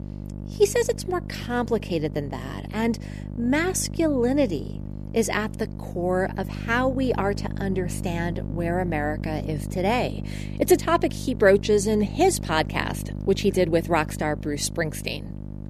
he says it's more complicated than that. And masculinity is at the core of how we are to understand where America is today. It's a topic he broaches in his podcast, which he did with rock star Bruce Springsteen.